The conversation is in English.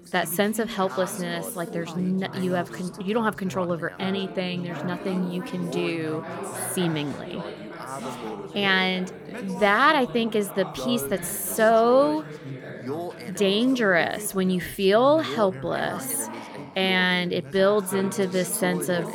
that sense of helplessness, like there's no, you have con, you don't have control over anything. There's nothing you can do seemingly, and that I think is the piece that's so. Dangerous when you feel helpless and it builds into this sense of